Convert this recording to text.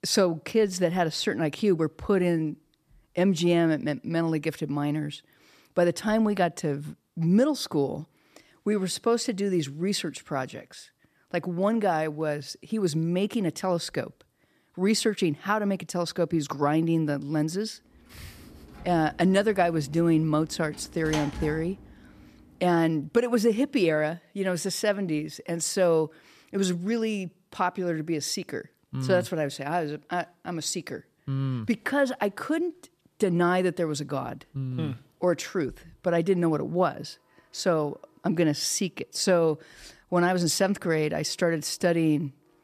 so kids that had a certain IQ were put in MGM, it meant Mentally Gifted Minors. By the time we got to middle school... We were supposed to do these research projects. Like one guy was—he was making a telescope, researching how to make a telescope. He was grinding the lenses. Uh, another guy was doing Mozart's theory on theory, and but it was a hippie era, you know, it's the seventies, and so it was really popular to be a seeker. Mm. So that's what I would say. I was—I'm a, a seeker mm. because I couldn't deny that there was a god mm. or a truth, but I didn't know what it was. So. I'm gonna seek it. So, when I was in seventh grade, I started studying